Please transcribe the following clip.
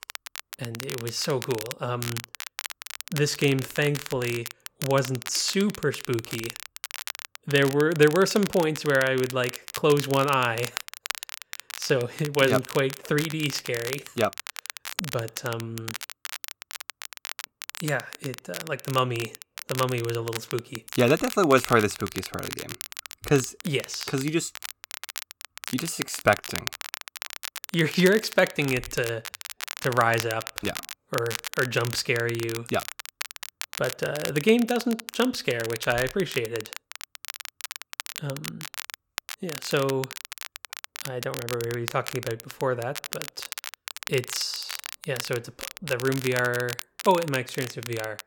and it was so cool um this game thankfully wasn't super spooky there were there were some points where i would like close one eye so it wasn't yep. quite 3d scary yeah but um yeah it uh, like the mummy the mummy was a little spooky. Yeah, that definitely was probably the spookiest part of the game. Because yes, because you just you just expecting you're you're expecting it to to rise up, yeah, or or jump scare you, yeah. But uh the game doesn't jump scare, which I appreciated. Um, yeah. So I don't remember we were really talking about it before that, but it's yeah. So it's a the room VR. Oh, in my experience with VR,